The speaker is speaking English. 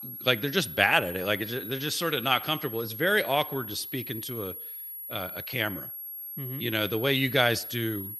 like they're just bad at it like it's just, they're just sort of not comfortable it's very awkward to speak into a uh, a camera you know, the way you guys do